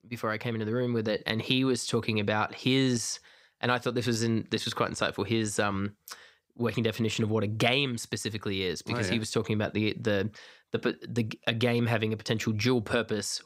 before I came into the room with it and he was talking about his and I thought this was in this was quite insightful, his um, working definition of what a game specifically is, because oh, yeah. he was talking about the the, the, the the a game having a potential dual purpose,